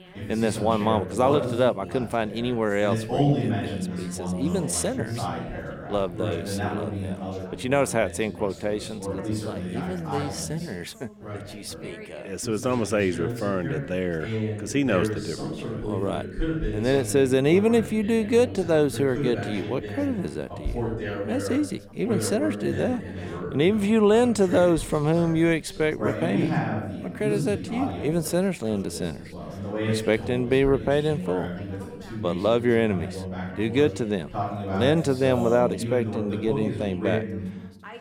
In this one moment, because I looked it up, I couldn't find anywhere else where he did this, but he says, Even sinners love those who love them. But you notice how it's in quotations, because mm-hmm. it's like, Even these sinners that you speak of. Yeah, so it's almost like he's referring to their, because he knows the difference, right? Well, right. And then it says, And even if you do good to those who are good to you, what credit is that to you? That's easy. Even sinners do that. And even if you lend to those from whom you expect repayment, what credit is that to you? Even sinners lend to sinners. Expecting to be repaid in full, but love your enemies, do good to them, lend to them without expecting to get anything back.